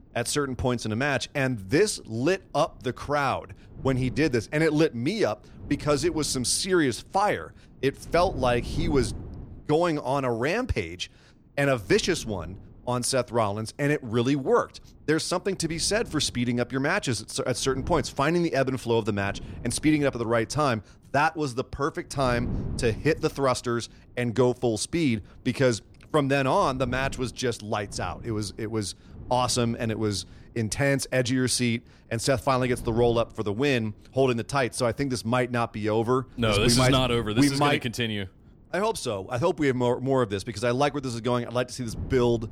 at certain points in a match. And this lit up the crowd when he did this. And it lit me up because it was some serious fire. It felt like he was going on a rampage and a vicious one on Seth Rollins. And it really worked. There's something to be said for speeding up your matches at certain points, finding the ebb and flow of the match and speeding it up at the right time. That was the perfect time to hit the thrusters and go full speed because. From then on, the match was just lights out. It was it was awesome and it was intense, edgier seat, and Seth finally gets the roll up for the win holding the tights. So I think this might not be over. No, this we is might, not over. This we is might, gonna continue. I hope so. I hope we have more, more of this because I like where this is going. I'd like to see this build